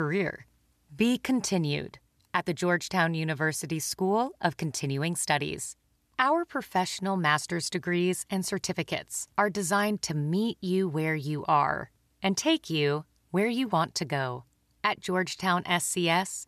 Be continued at the Georgetown University School of Continuing Studies. Our professional master's degrees and certificates are designed to meet you where you are and take you where you want to go. At Georgetown SCS,